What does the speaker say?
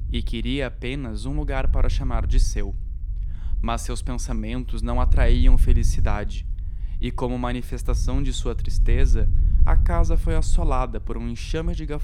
e queria apenas um lugar para chamar de seu mas seus pensamentos não atraíam felicidade e como manifestação de sua tristeza a casa foi assolada por um enxame de